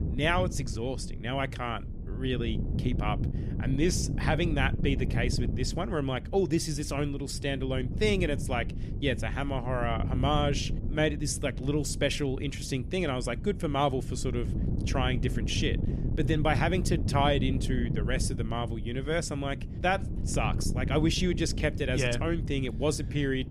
Now it's exhausting. Now I can't really keep up. And this having that be the case with this one where I'm like, oh, this is its own little standalone thing, and it's like, yeah, it's a hammer horror homage. Made it this like little special interesting thing, and I was like, good for Marvel for sort of trying different shit. But then, by having to tie it into the rest of the Marvel universe, I'm like, that sucks. Like, I wish you had just kept it as yeah. its own thing. It was a period